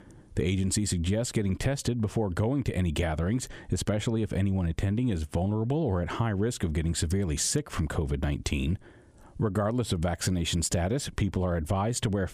The agency suggests getting tested before going to any gatherings, especially if anyone attending is vulnerable or at high risk of getting severely sick from COVID 19. Regardless of vaccination status, people are advised to wear